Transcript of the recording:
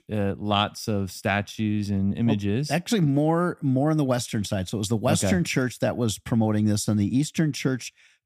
uh, lots of statues and images well, actually more more on the western side so it was the western okay. church that was promoting this and the eastern church